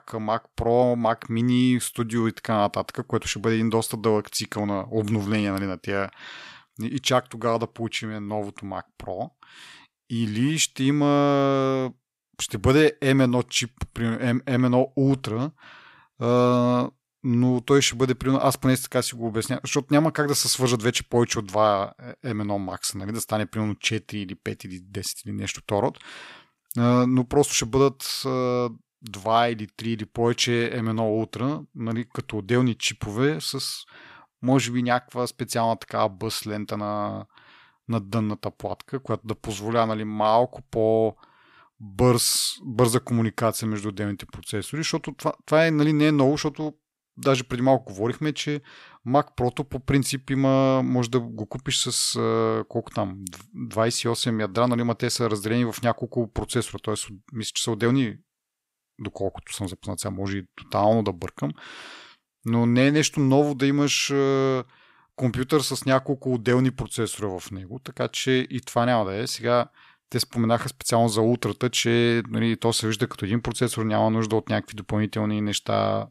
Mac Pro, Mac Mini, Studio и така нататък, което ще бъде един доста дълъг цикъл на обновление нали, на тия и чак тогава да получим новото Mac Pro или ще има ще бъде M1 чип, M1 м- Ultra uh, но той ще бъде при Аз поне така си го обяснявам, защото няма как да се свържат вече повече от 2 M1 Max, нали? да стане примерно 4 или 5 или 10 или нещо второ. Но просто ще бъдат 2 или 3 или повече M1 Ultra, нали? като отделни чипове с може би някаква специална така бъс лента на, на дънната платка, която да позволя нали, малко по. Бърз, бърза комуникация между отделните процесори, защото това, това е, нали, не е ново, защото Даже преди малко говорихме, че Mac прото по принцип има. Може да го купиш с колко там? 28 ядра, но нали? има те са разделени в няколко процесора. Тоест, мисля, че са отделни, доколкото съм запознат сега. Може и тотално да бъркам. Но не е нещо ново да имаш компютър с няколко отделни процесора в него. Така че и това няма да е сега те споменаха специално за утрата, че нали, то се вижда като един процесор, няма нужда от някакви допълнителни неща, а,